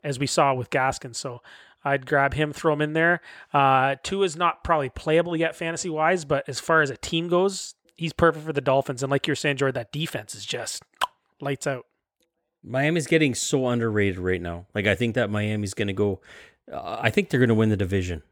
as we saw with Gaskin. So I'd grab him, throw him in there. Uh, two is not probably playable yet fantasy wise, but as far as a team goes, he's perfect for the Dolphins. And like you're saying, Jordan, that defense is just lights out. Miami's getting so underrated right now. Like, I think that Miami's going to go. Uh, I think they're going to win the division.